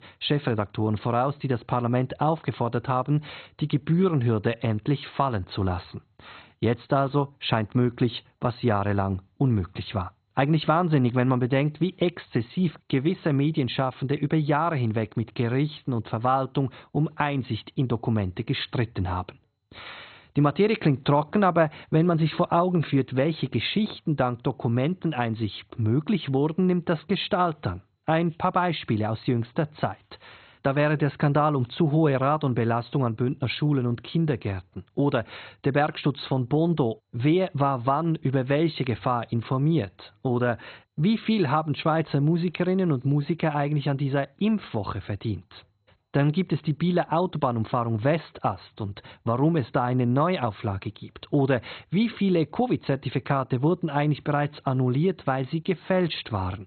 Chefredaktoren voraus, die das Parlament aufgefordert haben, die Gebührenhürde endlich fallen zu lassen. Jetzt also scheint möglich, was jahrelang unmöglich war. Eigentlich wahnsinnig, wenn man bedenkt, wie exzessiv gewisse Medienschaffende über Jahre hinweg mit Gerichten und Verwaltung um Einsicht in Dokumente gestritten haben. Die Materie klingt trocken, aber wenn man sich vor Augen führt, welche Geschichten dank Dokumenteneinsicht möglich wurden, nimmt das Gestalt an. Ein paar Beispiele aus jüngster Zeit. Da wäre der Skandal um zu hohe Rad- und Belastung an Bündner Schulen und Kindergärten. Oder der Bergstutz von Bondo. Wer war wann über welche Gefahr informiert? Oder wie viel haben Schweizer Musikerinnen und Musiker eigentlich an dieser Impfwoche verdient? Dann gibt es die Biele Autobahnumfahrung Westast und warum es da eine Neuauflage gibt. Oder wie viele Covid-Zertifikate wurden eigentlich bereits annulliert, weil sie gefälscht